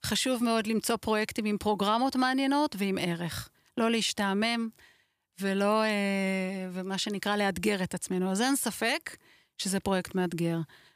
מאוד למצוא פרויקטים עם פרוגרמות מעניינות ועם ערך. לא להשתעמם, ולא, אה, ומה שנקרא לאתגר את עצמנו. אז אין ספק שזה פרויקט מאתגר.